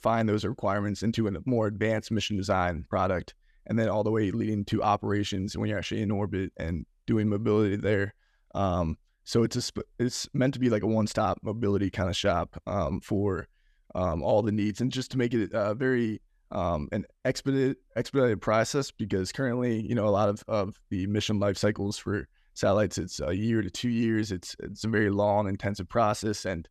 those requirements into a more advanced mission design product. And then all the way leading to operations when you're actually in orbit and doing mobility there. Um, so it's a, it's meant to be like a one-stop mobility kind of shop um, for um, all the needs and just to make it a very um, an expedited, expedited process because currently, you know, a lot of, of the mission life cycles for satellites, it's a year to two years. It's It's a very long intensive process and,